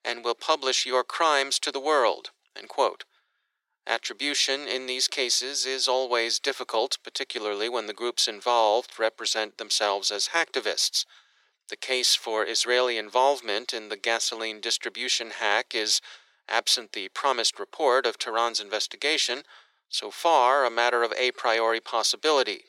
and will publish your crimes to the world. End quote. Attribution in these cases is always difficult, particularly when the groups involved represent themselves as hacktivists. The case for Israeli involvement in the gasoline distribution hack is, absent the promised report of Tehran's investigation, so far a matter of a priori possibility.